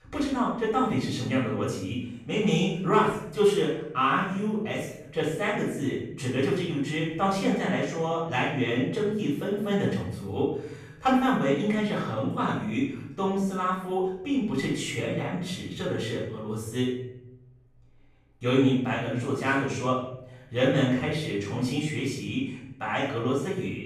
不知道这到底是什么样的逻辑？明明 r u s 就是 R U S 这三个字，指的就是一只到现在来说来源争议纷纷的种族。它的范围应该是横跨于东斯拉夫，并不是全然指涉的是俄罗斯。有一名白俄的作家就说：“人们开始重新学习白俄罗斯语